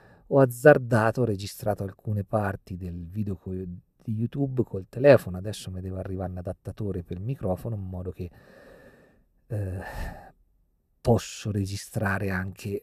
ho azzardato registrato alcune parti del video di YouTube col telefono, adesso mi devo arrivare un adattatore per il microfono in modo che eh, posso registrare anche